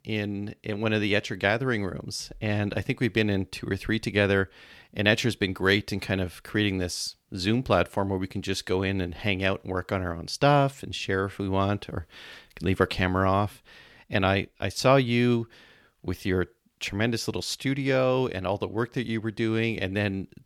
in, in one of the etcher gathering rooms and i think we've been in two or three together and etcher has been great in kind of creating this zoom platform where we can just go in and hang out and work on our own stuff and share if we want or we can leave our camera off and i, I saw you with your tremendous little studio and all the work that you were doing and then